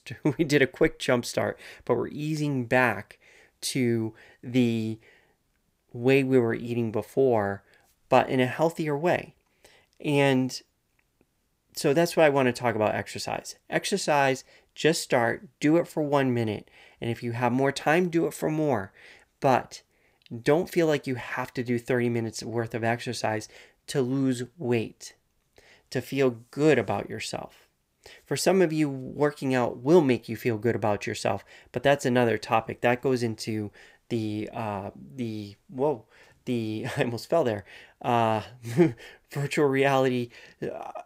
we did a quick jump start but we're easing back to the way we were eating before but in a healthier way and so that's why i want to talk about exercise exercise just start do it for one minute and if you have more time do it for more but don't feel like you have to do 30 minutes worth of exercise to lose weight to feel good about yourself for some of you working out will make you feel good about yourself but that's another topic that goes into the uh the whoa the i almost fell there uh virtual reality